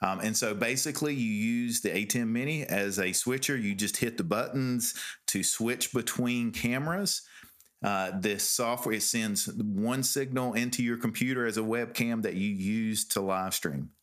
and so basically you use the atem mini as a switcher you just hit the buttons to switch between cameras uh, this software it sends one signal into your computer as a webcam that you use to live stream.